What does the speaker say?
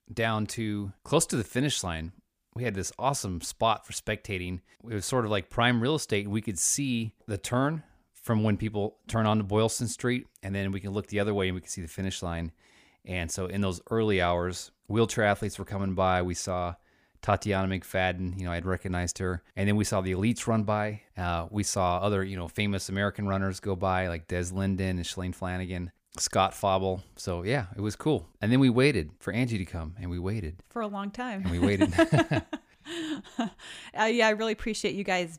down to close to the finish line. we had this awesome spot for spectating. it was sort of like prime real estate. we could see the turn from when people turn on to boylston street, and then we can look the other way and we can see the finish line. And so, in those early hours, wheelchair athletes were coming by. We saw Tatiana McFadden. You know, I'd recognized her. And then we saw the elites run by. Uh, we saw other, you know, famous American runners go by, like Des Linden and Shalane Flanagan, Scott Fobble. So, yeah, it was cool. And then we waited for Angie to come and we waited for a long time. And we waited. Uh, yeah, I really appreciate you guys